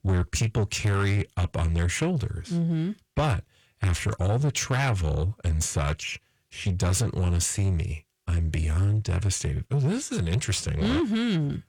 where people carry up on their shoulders. Mm-hmm. But after all the travel and such, she doesn't want to see me. I'm beyond devastated. Oh, this is an interesting one.